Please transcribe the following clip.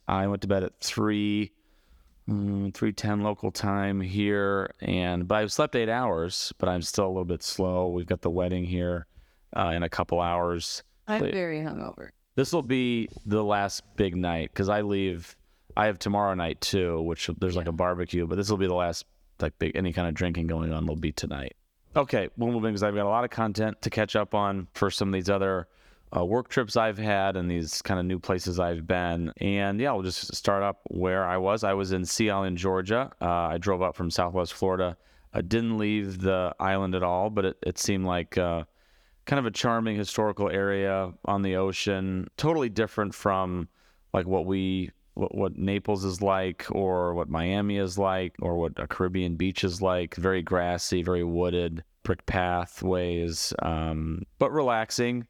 I went to bed at 3 3:10 3, local time here and but I've slept 8 hours, but I'm still a little bit slow. We've got the wedding here uh, in a couple hours. I'm late. very hungover. This will be the last big night cuz I leave I have tomorrow night too, which there's like a barbecue, but this will be the last like big, any kind of drinking going on will be tonight. Okay, we'll move because I've got a lot of content to catch up on for some of these other uh, work trips I've had and these kind of new places I've been. And yeah, we'll just start up where I was. I was in Sea Island, Georgia. Uh, I drove up from Southwest Florida. I didn't leave the island at all, but it, it seemed like uh, kind of a charming historical area on the ocean, totally different from like what we what Naples is like, or what Miami is like, or what a Caribbean beach is like. Very grassy, very wooded, brick pathways, um, but relaxing.